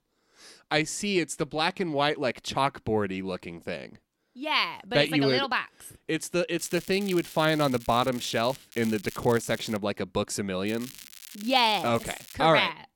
I see. It's the black and white like chalkboardy looking thing. Yeah, but it's like a would, little box. It's the it's the thing you would find on the bottom shelf in the decor section of like a Books a Million. Yes. Okay. Correct. All